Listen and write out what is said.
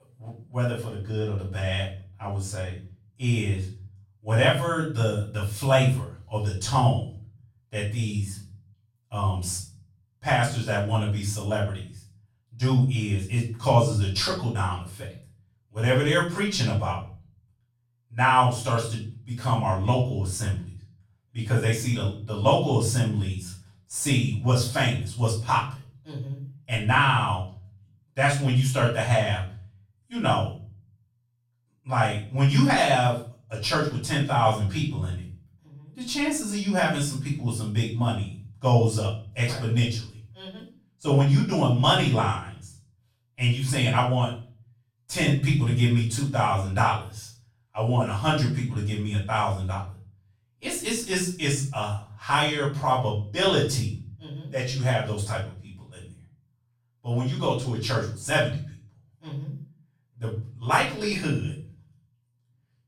whether for the good or the bad, I would say, is whatever the, the flavor or the tone that these um, pastors that want to be celebrities do is, it causes a trickle down effect. Whatever they're preaching about, now starts to become our local assemblies because they see the the local assemblies see what's famous, what's popping, mm-hmm. and now that's when you start to have, you know, like when you have a church with ten thousand people in it, mm-hmm. the chances of you having some people with some big money goes up exponentially. Right. Mm-hmm. So when you are doing money lines, and you saying I want ten people to give me two thousand dollars. I want a hundred people to give me a thousand dollars. It's it's it's it's a higher probability mm-hmm. that you have those type of people in there. But when you go to a church with seventy people, mm-hmm. the likelihood